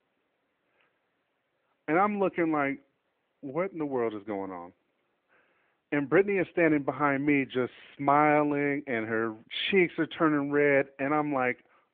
And I'm looking like, what in the world is going on? And Brittany is standing behind me, just smiling, and her cheeks are turning red. And I'm like,